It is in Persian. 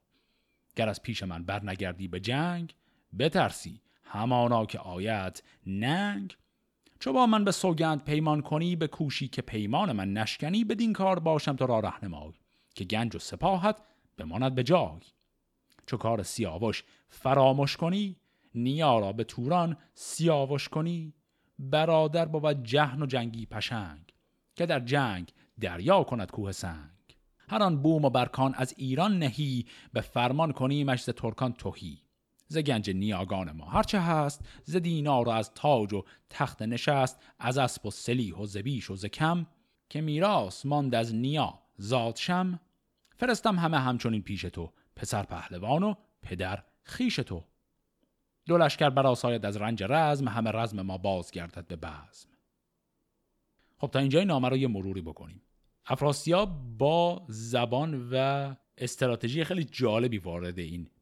گر از پیش من بر نگردی به جنگ بترسی همانا که آیت ننگ چو با من به سوگند پیمان کنی به کوشی که پیمان من نشکنی بدین کار باشم تو را رهنمای که گنج و سپاهت بماند به جای چو کار سیاوش فراموش کنی نیا را به توران سیاوش کنی برادر بود جهن و جنگی پشنگ که در جنگ دریا کند کوه سنگ هران بوم و برکان از ایران نهی به فرمان کنی ز ترکان توهی ز گنج نیاگان ما هرچه هست ز دینا رو از تاج و تخت نشست از اسب و سلیح و زبیش و ز کم که میراس ماند از نیا زادشم فرستم همه همچنین پیش تو پسر پهلوان و پدر خیش تو دلشکر برای آسایت از رنج رزم همه رزم ما باز گردد به بازم خب تا اینجای نامه رو یه مروری بکنیم افراسیا با زبان و استراتژی خیلی جالبی وارد این